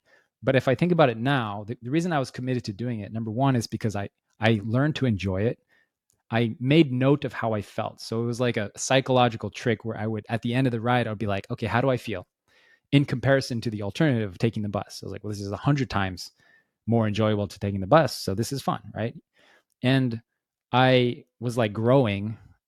but if i think about it now the, the reason i was committed to doing it number one is because i, I learned to enjoy it I made note of how I felt. So it was like a psychological trick where I would, at the end of the ride, I'd be like, okay, how do I feel in comparison to the alternative of taking the bus? So I was like, well, this is hundred times more enjoyable to taking the bus. So this is fun, right? And I was like growing